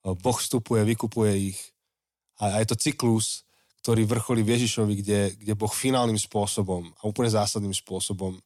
Boh vstupuje, vykupuje ich. A je to cyklus, ktorý vrcholí Viežišovi, kde, kde Boh finálnym spôsobom a úplne zásadným spôsobom